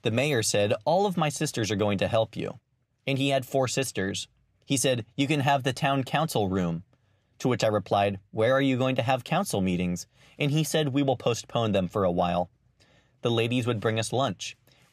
the mayor said all of my sisters are going to help you and he had four sisters he said you can have the town council room to which i replied where are you going to have council meetings and he said we will postpone them for a while the ladies would bring us lunch